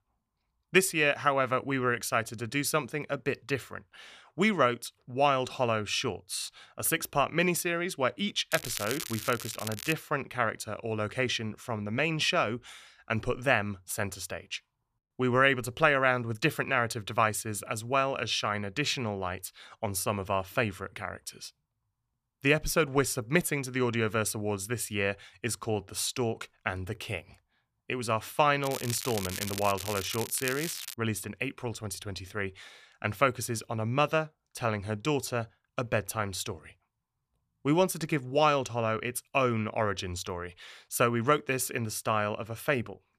This year, however, we were excited to do something a bit different. We wrote Wild Hollow Shorts, a six part mini series where each episode we focused on a different character or location from the main show and put them centre stage. We were able to play around with different narrative devices as well as shine additional light on some of our favourite characters. The episode we're submitting to the Audioverse Awards this year is called The Stork and the King. It was our final instalment in the Wild Hollow short series, released in April 2023, and focuses on a mother telling her daughter a bedtime story we wanted to give wild hollow its own origin story so we wrote this in the style of a fable